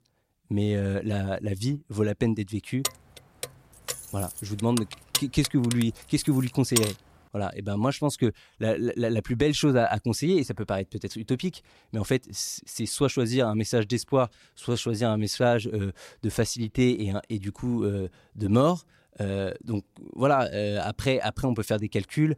mais euh, la, la vie vaut la peine d'être vécue. Voilà, je vous demande qu'est-ce que vous lui, que vous lui conseillerez Voilà, et ben moi je pense que la, la, la plus belle chose à, à conseiller, et ça peut paraître peut-être utopique, mais en fait c'est soit choisir un message d'espoir, soit choisir un message euh, de facilité et, et du coup euh, de mort. Euh, donc voilà, euh, après après on peut faire des